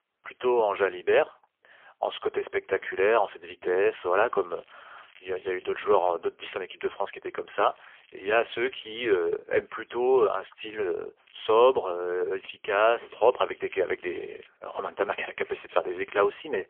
plutôt en Jalibert, en ce côté spectaculaire, en cette vitesse, voilà, comme il y, y a eu d'autres joueurs, d'autres 10 en équipe de France qui étaient comme ça. Et il y a ceux qui euh, aiment plutôt un style sobre, euh, efficace, propre, avec des, avec des, Romain Tamar qui a la capacité de faire des éclats aussi, mais